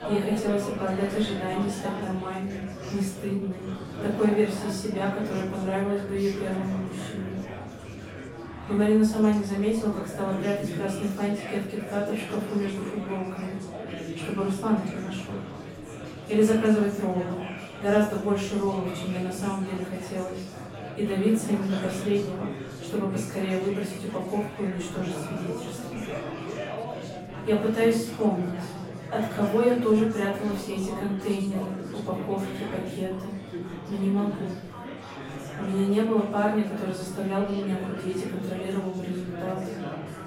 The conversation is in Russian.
Ей хотелось оправдать ожидания стать нормальной, нестыдной, такой версией себя, которая понравилась бы ее первому мужчине. Но Марина сама не заметила, как стала прятать красные фантики от китката в шкафу между футболками, чтобы Руслан их не нашел. Или заказывать роллы гораздо больше роллов, чем я на самом деле хотелось, и давиться ими до последнего, чтобы поскорее выбросить упаковку и уничтожить свидетельство. Я пытаюсь вспомнить, от кого я тоже прятала все эти контейнеры, упаковки и пакеты, но не могу. У меня не было парня, который заставлял бы меня худеть и контролировал бы результаты.